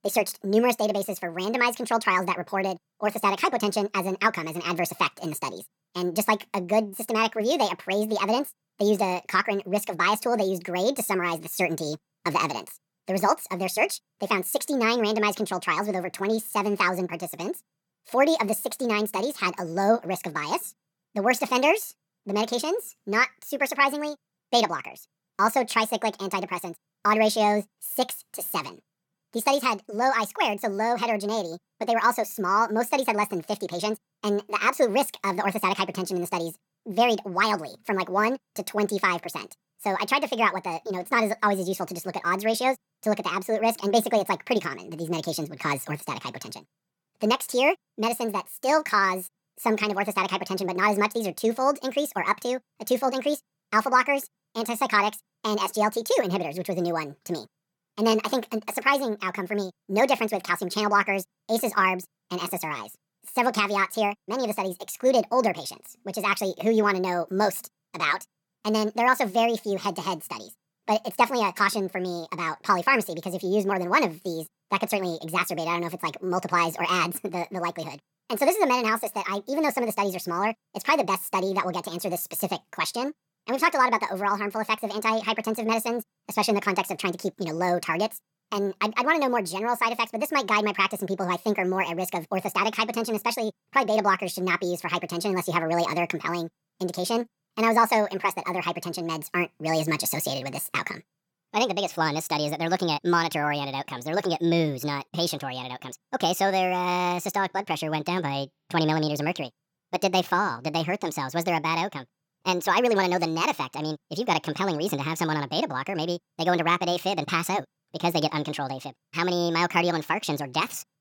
They searched numerous databases for randomized controlled trials that reported orthostatic hypotension as an outcome, as an adverse effect in the studies. And just like a good systematic review, they appraised the evidence. They used a Cochrane risk of bias tool. They used Grade to summarize the certainty of the evidence. The results of their search they found 69 randomized controlled trials with over 27,000 participants. 40 of the 69 studies had a low risk of bias. The worst offenders, the medications, not super surprisingly, beta blockers, also tricyclic antidepressants, odd ratios six to seven. These studies had low I squared, so low heterogeneity, but they were also small. Most studies had less than 50 patients, and the absolute risk of the orthostatic hypertension in the studies varied wildly from like one to twenty five percent. So I tried to figure out what the, you know, it's not as always as useful to just look at odds ratios, to look at the absolute risk. And basically it's like pretty common that these medications would cause orthostatic hypotension. The next tier, medicines that still cause some kind of orthostatic hypotension, but not as much, these are twofold increase or up to a twofold increase, alpha blockers, antipsychotics, and SGLT2 inhibitors, which was a new one to me. And then I think a surprising outcome for me no difference with calcium channel blockers, ACEs, ARBs, and SSRIs. Several caveats here. Many of the studies excluded older patients, which is actually who you want to know most about. And then there are also very few head to head studies but it's definitely a caution for me about polypharmacy because if you use more than one of these that could certainly exacerbate it. i don't know if it's like multiplies or adds the, the likelihood and so this is a meta-analysis that i even though some of the studies are smaller it's probably the best study that will get to answer this specific question and we've talked a lot about the overall harmful effects of antihypertensive medicines especially in the context of trying to keep you know low targets and I'd, I'd want to know more general side effects, but this might guide my practice in people who I think are more at risk of orthostatic hypotension, especially probably beta blockers should not be used for hypertension unless you have a really other compelling indication. And I was also impressed that other hypertension meds aren't really as much associated with this outcome. I think the biggest flaw in this study is that they're looking at monitor oriented outcomes, they're looking at moves, not patient oriented outcomes. Okay, so their uh, systolic blood pressure went down by 20 millimeters of mercury. But did they fall? Did they hurt themselves? Was there a bad outcome? And so I really want to know the net effect. I mean, if you've got a compelling reason to have someone on a beta blocker, maybe they go into rapid AFib and pass out because they get uncontrolled AFib. How many myocardial infarctions or deaths